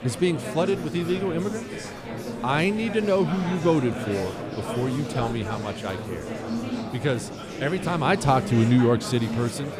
is being flooded with illegal immigrants? I need to know who you voted for before you tell me how much I care, because every time I talk to a New York City person,